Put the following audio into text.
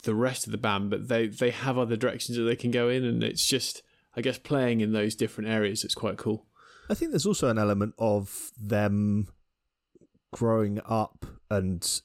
the rest of the band, but they they have other directions that they can go in, and it's just I guess playing in those different areas that's quite cool. I think there's also an element of them growing up and